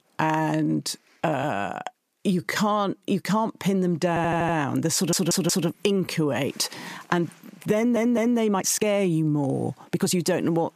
and uh, you, can't, you can't pin them down, they sort of incubate, and then they might scare you more because you don't know what